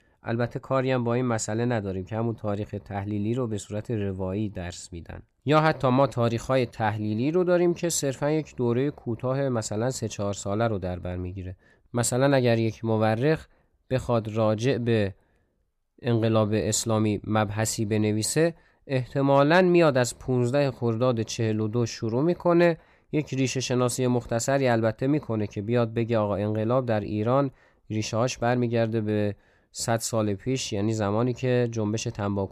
البته کاری هم با این مسئله نداریم که همون تاریخ تحلیلی رو به صورت روایی درس میدن یا حتی ما تاریخهای تحلیلی رو داریم که صرفا یک دوره کوتاه مثلا سه چهار ساله رو در بر میگیره مثلا اگر یک مورخ بخواد راجع به انقلاب اسلامی مبحثی بنویسه احتمالا میاد از پونزده خرداد چهل و دو شروع میکنه یک ریشه شناسی مختصری البته میکنه که بیاد بگه آقا انقلاب در ایران ریشه هاش برمیگرده به 100 سال پیش یعنی زمانی که جنبش